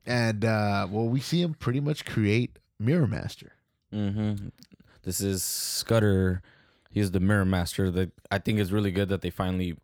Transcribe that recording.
and uh, well we see him pretty much create mirror master mm-hmm. this is scudder he's the mirror master that i think is really good that they finally